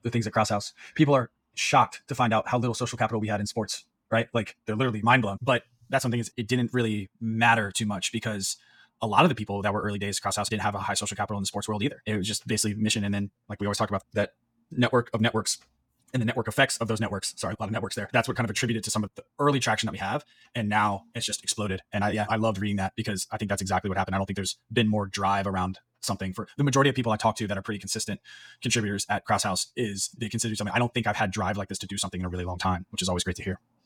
the things at Krauss House. People are shocked to find out how little social capital we had in sports, right? Like they're literally mind blown. But that's one thing is it didn't really matter too much because a lot of the people that were early days cross house didn't have a high social capital in the sports world either it was just basically mission and then like we always talk about that network of networks and the network effects of those networks sorry a lot of networks there that's what kind of attributed to some of the early traction that we have and now it's just exploded and i yeah i loved reading that because i think that's exactly what happened i don't think there's been more drive around something for the majority of people i talk to that are pretty consistent contributors at crosshouse is they consider something i don't think i've had drive like this to do something in a really long time which is always great to hear